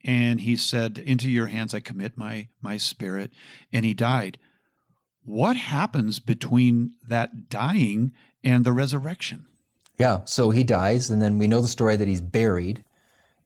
and he said, "Into your hands I commit my my spirit," and he died. What happens between that dying and the resurrection? Yeah, so he dies, and then we know the story that he's buried